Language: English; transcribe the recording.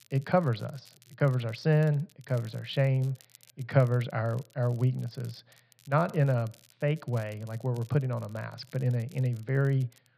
it covers us it covers our sin it covers our shame it covers our, our weaknesses not in a fake way like where we're putting on a mask but in a, in a very